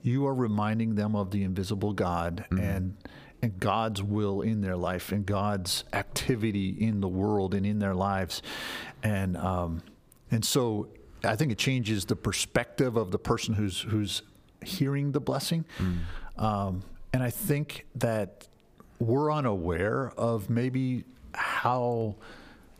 you are reminding them of the invisible God mm. and and God's will in their life and God's activity in the world and in their lives, and um, and so I think it changes the perspective of the person who's who's hearing the blessing, mm. um, and I think that we're unaware of maybe how